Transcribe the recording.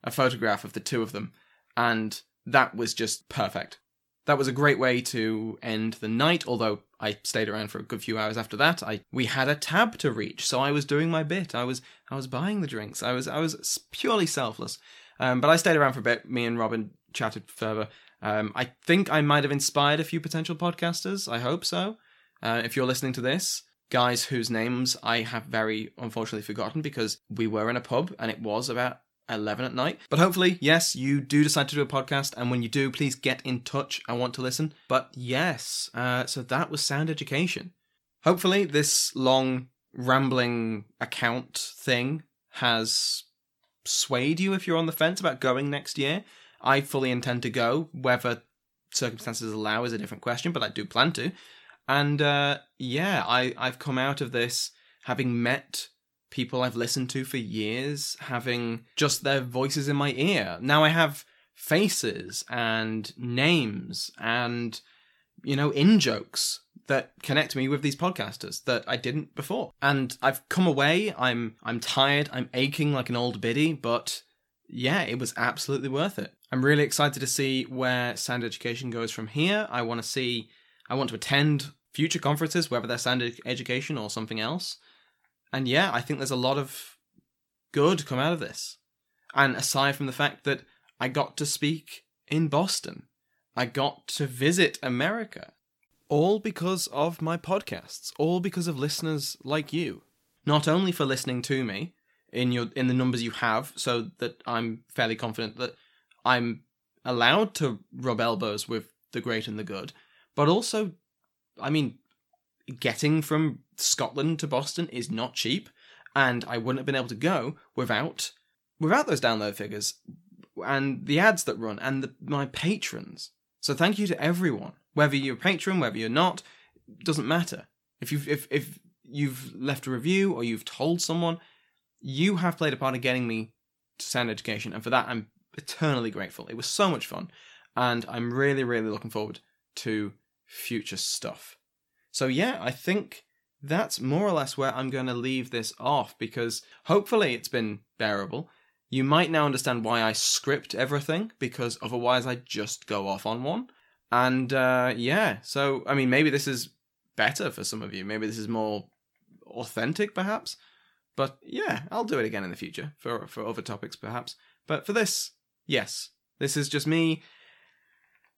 a photograph of the two of them and that was just perfect that was a great way to end the night although i stayed around for a good few hours after that i we had a tab to reach so i was doing my bit i was i was buying the drinks i was i was purely selfless um but i stayed around for a bit me and robin chatted further um i think i might have inspired a few potential podcasters i hope so uh if you're listening to this guys whose names i have very unfortunately forgotten because we were in a pub and it was about 11 at night. But hopefully, yes, you do decide to do a podcast. And when you do, please get in touch. I want to listen. But yes, uh, so that was sound education. Hopefully, this long rambling account thing has swayed you if you're on the fence about going next year. I fully intend to go. Whether circumstances allow is a different question, but I do plan to. And uh, yeah, I, I've come out of this having met people i've listened to for years having just their voices in my ear now i have faces and names and you know in jokes that connect me with these podcasters that i didn't before and i've come away i'm i'm tired i'm aching like an old biddy but yeah it was absolutely worth it i'm really excited to see where sound education goes from here i want to see i want to attend future conferences whether they're sound ed- education or something else and yeah i think there's a lot of good come out of this and aside from the fact that i got to speak in boston i got to visit america all because of my podcasts all because of listeners like you not only for listening to me in your in the numbers you have so that i'm fairly confident that i'm allowed to rub elbows with the great and the good but also i mean getting from Scotland to Boston is not cheap, and I wouldn't have been able to go without without those download figures, and the ads that run, and the, my patrons. So thank you to everyone. Whether you're a patron, whether you're not, it doesn't matter. If you've, if, if you've left a review, or you've told someone, you have played a part in getting me to sound education, and for that I'm eternally grateful. It was so much fun, and I'm really, really looking forward to future stuff. So yeah, I think that's more or less where I'm going to leave this off because hopefully it's been bearable. You might now understand why I script everything because otherwise I just go off on one. And uh, yeah, so I mean maybe this is better for some of you. Maybe this is more authentic, perhaps. But yeah, I'll do it again in the future for for other topics, perhaps. But for this, yes, this is just me.